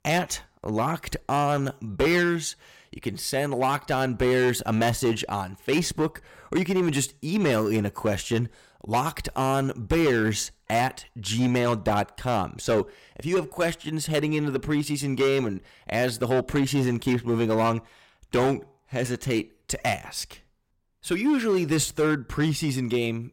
at Locked On Bears. You can send Locked On Bears a message on Facebook. Or you can even just email in a question. Locked on bears at gmail.com. So if you have questions heading into the preseason game and as the whole preseason keeps moving along, don't hesitate to ask. So usually this third preseason game